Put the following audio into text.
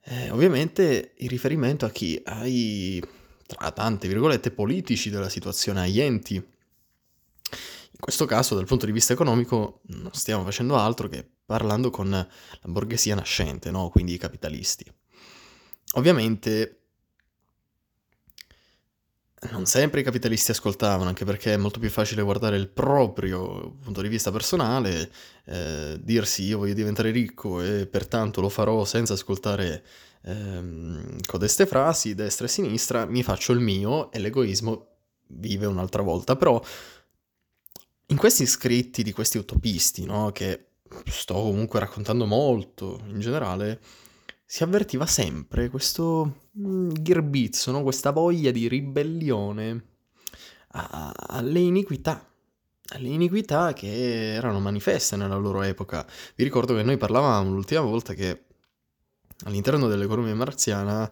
Eh, ovviamente in riferimento a chi? Ai, tra tante virgolette, politici della situazione, agli enti. In questo caso, dal punto di vista economico, non stiamo facendo altro che parlando con la borghesia nascente, no? Quindi i capitalisti. Ovviamente... Non sempre i capitalisti ascoltavano, anche perché è molto più facile guardare il proprio punto di vista personale, eh, dirsi io voglio diventare ricco e pertanto lo farò senza ascoltare ehm, codeste frasi, destra e sinistra, mi faccio il mio e l'egoismo vive un'altra volta. Però in questi scritti di questi utopisti, no, che sto comunque raccontando molto in generale... Si avvertiva sempre questo ghirbizzo, no? questa voglia di ribellione a, alle iniquità, alle iniquità che erano manifeste nella loro epoca. Vi ricordo che noi parlavamo l'ultima volta che all'interno dell'economia marziana